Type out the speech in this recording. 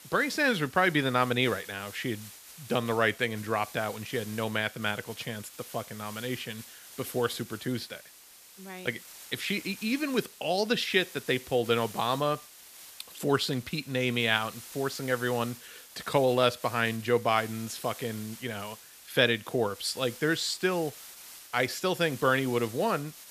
Bernie Sanders would probably be the nominee right now if she had done the right thing and dropped out when she had no mathematical chance at the fucking nomination before Super Tuesday, right? Like. If she even with all the shit that they pulled in Obama, forcing Pete and Amy out and forcing everyone to coalesce behind Joe Biden's fucking you know fetid corpse, like there's still, I still think Bernie would have won